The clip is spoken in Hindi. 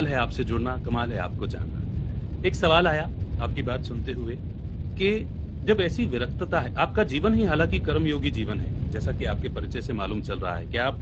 है आपसे जुड़ना कमाल है आपको जानना एक सवाल आया आपकी बात सुनते हुए कि जब ऐसी विरक्तता है आपका जीवन ही हालांकि कर्मयोगी जीवन है जैसा कि आपके परिचय से मालूम चल रहा है कि आप